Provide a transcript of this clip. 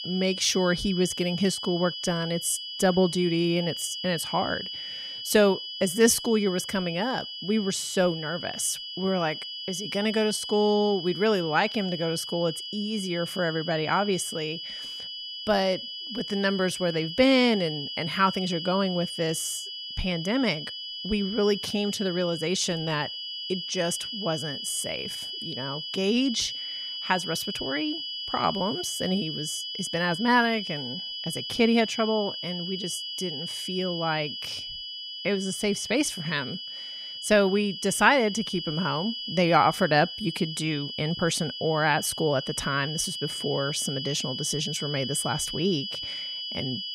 make sure he was getting his schoolwork done. It's double duty and it's and it's hard. So, as this school year was coming up, we were so nervous. We were like is he going to go to school we'd really like him to go to school it's easier for everybody obviously but with the numbers where they've been and and how things are going with this pandemic we really came to the realization that it just wasn't safe you know gage has respiratory problems and he was he's been asthmatic and as a kid he had trouble and we just didn't feel like it was a safe space for him so, we decided to keep him home. They offered up, you could do in person or at school at the time. This was before some additional decisions were made this last week. And